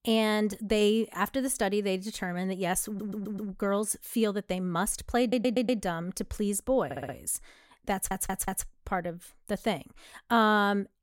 and they, after the study, they determined that yes, girls feel that they must play dumb to please boys. That's part of the thing um,